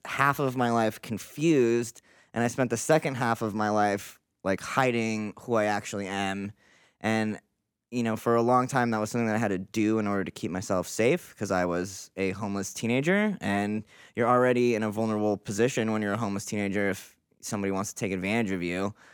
half of my life confused and I spent the second half of my life like hiding who I actually am. And, you know, for a long time that was something that I had to do in order to keep myself safe because I was a homeless teenager and you're already in a vulnerable position when you're a homeless teenager if somebody wants to take advantage of you.